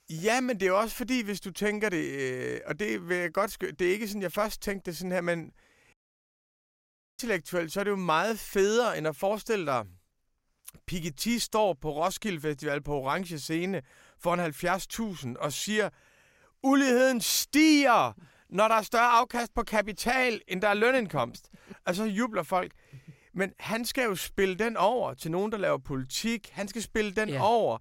ja men det er også fordi hvis du tænker det øh, og det er godt skø- det er ikke sådan jeg først tænkte sådan her men intellektuelt, så er det jo meget federe, end at forestille dig, Piketty står på Roskilde Festival på Orange Scene for en 70.000 og siger, uligheden stiger, når der er større afkast på kapital, end der er lønindkomst. Og så altså, jubler folk. Men han skal jo spille den over til nogen, der laver politik. Han skal spille den ja. over